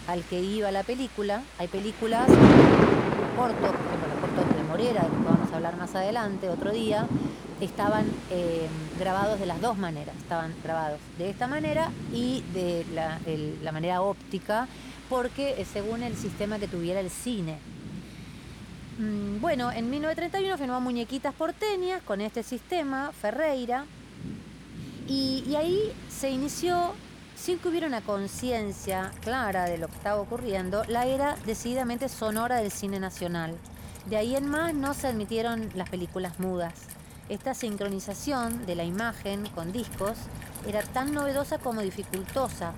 al que iba la película, hay películas o, o, o cortos, por ejemplo, los cortos de Morera, de los que vamos a hablar más adelante, otro día, estaban eh, grabados de las dos maneras, estaban grabados de esta manera y de la, el, la manera óptica, porque según el sistema que tuviera el cine, bueno, en 1931 firmó Muñequitas Porteñas con este sistema, Ferreira, y, y ahí se inició, sin que hubiera una conciencia clara de lo que estaba ocurriendo, la era decididamente sonora del cine nacional. De ahí en más no se admitieron las películas mudas. Esta sincronización de la imagen con discos era tan novedosa como dificultosa,